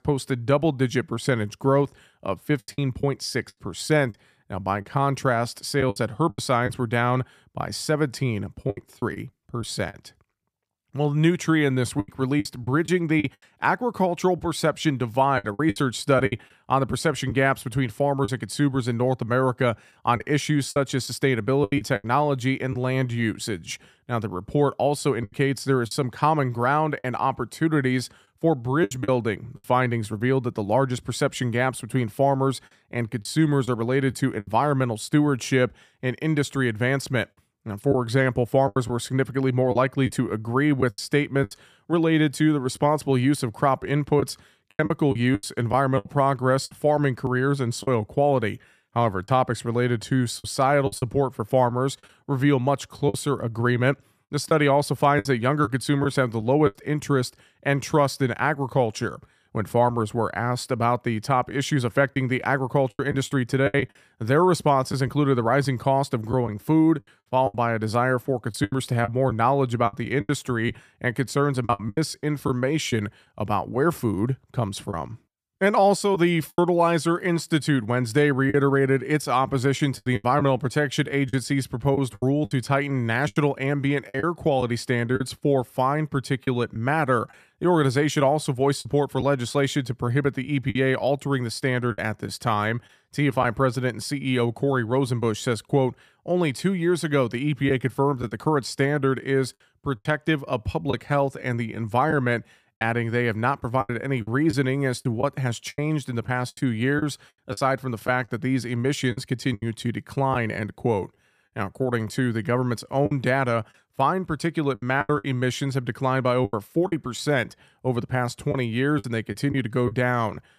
posted double-digit percentage growth of 15.6%. Now, by contrast, sales at herbicides were down by 17.3%. Well, Nutrien this week released Bridging the Agricultural Perception Divide, a research study on the perception gaps between farmers and consumers in North America on issues such as sustainability, technology, and land usage. Now, the report also indicates there is some common ground and opportunities for bridge building. The findings revealed that the largest perception gaps between farmers and consumers are related to environmental stewardship and industry advancement. Now, for example, farmers were significantly more likely to agree with statements related to the responsible use of crop inputs, chemical use, environmental progress, farming careers, and soil quality. However, topics related to societal support for farmers reveal much closer agreement. The study also finds that younger consumers have the lowest interest and trust in agriculture. When farmers were asked about the top issues affecting the agriculture industry today, their responses included the rising cost of growing food, followed by a desire for consumers to have more knowledge about the industry and concerns about misinformation about where food comes from and also the fertilizer institute wednesday reiterated its opposition to the environmental protection agency's proposed rule to tighten national ambient air quality standards for fine particulate matter the organization also voiced support for legislation to prohibit the epa altering the standard at this time tfi president and ceo corey rosenbush says quote only two years ago the epa confirmed that the current standard is protective of public health and the environment adding they have not provided any reasoning as to what has changed in the past 2 years aside from the fact that these emissions continue to decline and quote now according to the government's own data Fine particulate matter emissions have declined by over 40% over the past 20 years and they continue to go down.